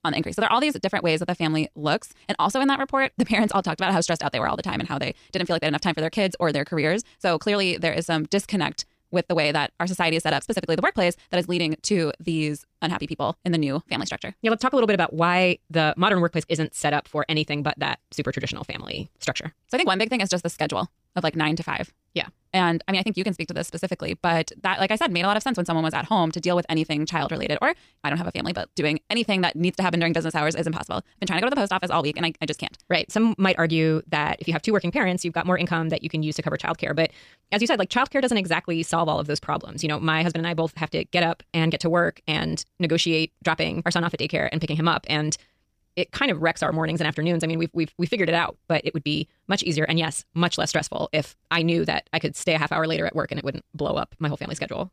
On the increase. So, there are all these different ways that the family looks. And also in that report, the parents all talked about how stressed out they were all the time and how they didn't feel like they had enough time for their kids or their careers. So, clearly, there is some disconnect with the way that our society is set up, specifically the workplace, that is leading to these unhappy people in the new family structure. Yeah, let's talk a little bit about why the modern workplace isn't set up for anything but that super traditional family structure. So I think one big thing is just the schedule of like 9 to 5. Yeah. And I mean I think you can speak to this specifically, but that like I said made a lot of sense when someone was at home to deal with anything child related or I don't have a family but doing anything that needs to happen during business hours is impossible. I've been trying to go to the post office all week and I I just can't. Right. Some might argue that if you have two working parents, you've got more income that you can use to cover childcare, but as you said, like childcare doesn't exactly solve all of those problems. You know, my husband and I both have to get up and get to work and negotiate dropping our son off at daycare and picking him up and it kind of wrecks our mornings and afternoons. I mean, we've we've we figured it out, but it would be much easier and yes, much less stressful if I knew that I could stay a half hour later at work, and it wouldn't blow up my whole family schedule.